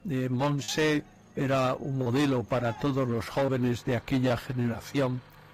Monse era un modelo para todos los jóvenes de aquella generación.